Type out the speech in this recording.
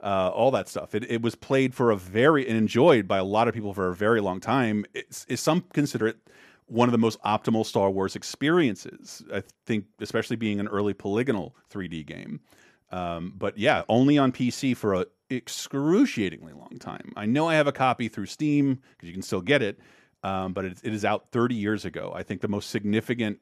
uh, all that stuff it, it was played for a very and enjoyed by a lot of people for a very long time is it's, some consider it one of the most optimal Star Wars experiences, I think, especially being an early polygonal 3D game. Um, but yeah, only on PC for a excruciatingly long time. I know I have a copy through Steam, because you can still get it, um, but it, it is out 30 years ago. I think the most significant,